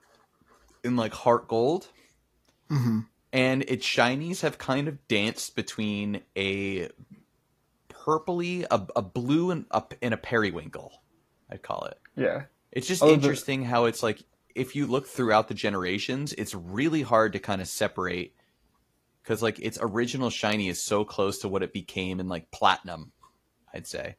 in like heart gold mm-hmm. and its shinies have kind of danced between a purpley a, a blue and up in a periwinkle I'd call it yeah it's just interesting the- how it's like if you look throughout the generations it's really hard to kind of separate because like its original shiny is so close to what it became in like platinum I'd say